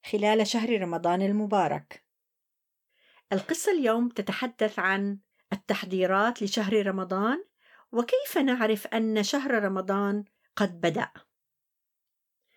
خلال شهر رمضان المبارك القصة اليوم تتحدث عن التحضيرات لشهر رمضان وكيف نعرف أن شهر رمضان قد بدأ